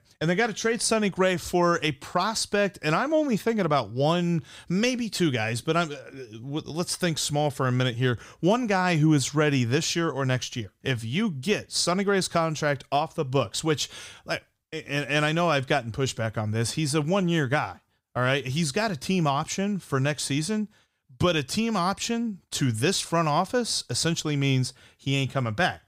and they got to trade sunny gray for a prospect and i'm only thinking about one maybe two guys but i'm uh, w- let's think small for a minute here one guy who is ready this year or next year if you get sunny gray's contract off the books which like and, and i know i've gotten pushback on this he's a one year guy all right he's got a team option for next season but a team option to this front office essentially means he ain't coming back.